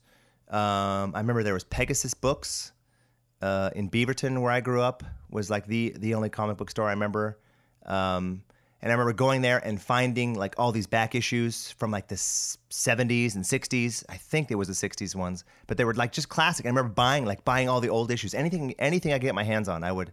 Um, I remember there was Pegasus Books uh, in Beaverton, where I grew up, was like the, the only comic book store I remember. Um, and I remember going there and finding like all these back issues from like the seventies and sixties. I think it was the sixties ones, but they were like just classic. I remember buying like buying all the old issues, anything anything I could get my hands on, I would